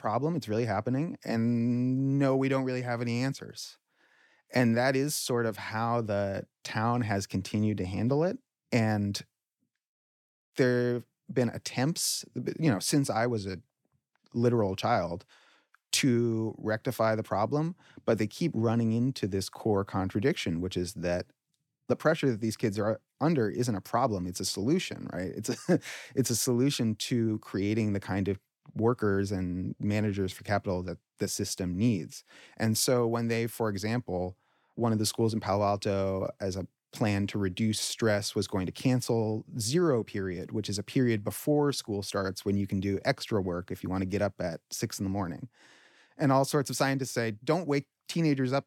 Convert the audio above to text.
it's really happening and no we don't really have any answers and that is sort of how the town has continued to handle it and there have been attempts you know since i was a literal child to rectify the problem but they keep running into this core contradiction which is that the pressure that these kids are under isn't a problem it's a solution right it's a it's a solution to creating the kind of workers and managers for capital that the system needs and so when they for example one of the schools in Palo Alto as a Plan to reduce stress was going to cancel zero period, which is a period before school starts when you can do extra work if you want to get up at six in the morning. And all sorts of scientists say, Don't wake teenagers up